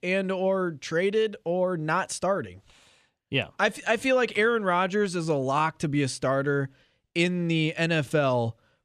and or traded or not starting yeah i f- i feel like aaron rodgers is a lock to be a starter in the nfl